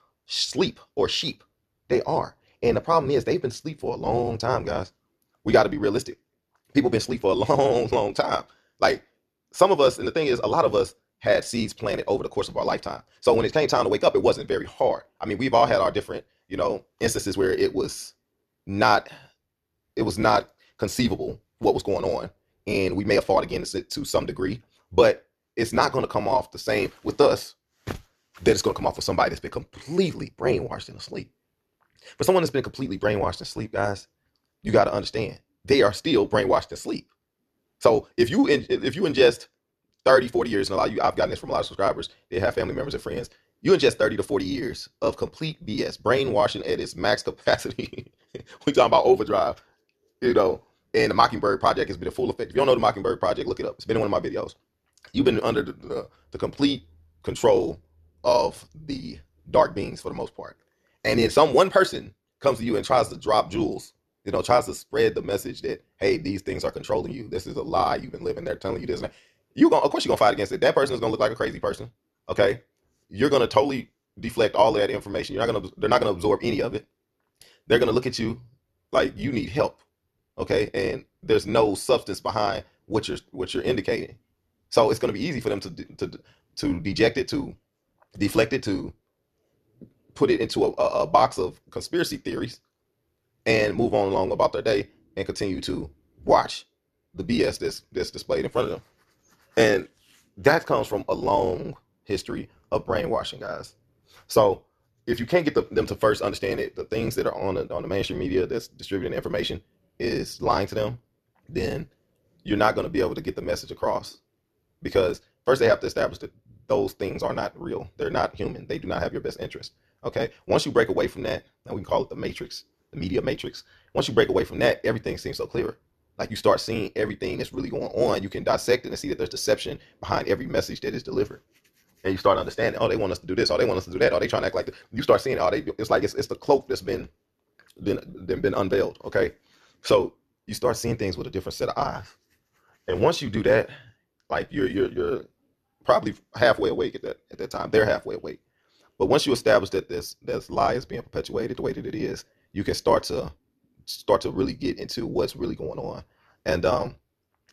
Sleep or sheep they are, and the problem is they've been asleep for a long time, guys, we gotta be realistic. people been asleep for a long, long time, like some of us, and the thing is, a lot of us had seeds planted over the course of our lifetime, so when it came time to wake up, it wasn't very hard. I mean, we've all had our different you know instances where it was not. It was not conceivable what was going on, and we may have fought against it to some degree. But it's not going to come off the same with us that it's going to come off with somebody that's been completely brainwashed and asleep. For someone that's been completely brainwashed and sleep, guys, you got to understand, they are still brainwashed and sleep. So if you in if you ingest 30, 40 years, and a lot of you I've gotten this from a lot of subscribers, they have family members and friends, you ingest 30 to 40 years of complete BS, brainwashing at its max capacity. We're talking about overdrive, you know, and the Mockingbird project has been a full effect. If you don't know the Mockingbird project, look it up. It's been in one of my videos. You've been under the, the the complete control of the dark beings for the most part and then some one person comes to you and tries to drop jewels you know tries to spread the message that hey these things are controlling you this is a lie you've been living there telling you this and that you're gonna of course you're gonna fight against it that person is gonna look like a crazy person okay you're gonna totally deflect all of that information you're not gonna they're not gonna absorb any of it they're gonna look at you like you need help okay and there's no substance behind what you're what you're indicating so it's gonna be easy for them to de- to de- to deject it to deflect it to put it into a, a, a box of conspiracy theories and move on along about their day, and continue to watch the BS that's that's displayed in front of them, and that comes from a long history of brainwashing, guys. So, if you can't get the, them to first understand that the things that are on the on the mainstream media that's distributing the information is lying to them, then you're not going to be able to get the message across because first they have to establish that those things are not real. They're not human. They do not have your best interest. Okay? Once you break away from that, now we can call it the matrix, the media matrix. Once you break away from that, everything seems so clearer. Like you start seeing everything that's really going on, you can dissect it and see that there's deception behind every message that is delivered. And you start understanding, oh, they want us to do this, oh, they want us to do that, Oh, they trying to act like this. You start seeing it. Oh, they it's like it's it's the cloak that's been then then been unveiled, okay? So you start seeing things with a different set of eyes. And once you do that, like you're you're you're probably halfway awake at that at that time. They're halfway awake. But once you establish that this, this lie is being perpetuated the way that it is, you can start to start to really get into what's really going on. And um,